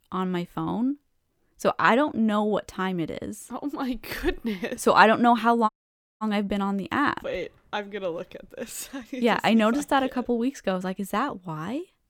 on my phone, so I don't know what time it is. Oh my goodness! So I don't know how long I've been on the app. Wait, I'm gonna look at this. I yeah, I noticed that, that a couple weeks ago. I was like, is that why?